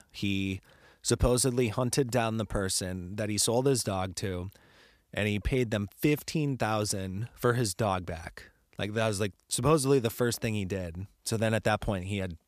he supposedly hunted down the person that he sold his dog to. And he paid them fifteen thousand for his dog back. Like that was like supposedly the first thing he did. So then at that point he had